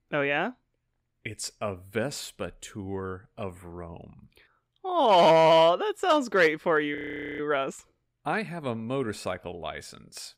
oh yeah it's a vespa tour of rome. oh that sounds great for you russ i have a motorcycle license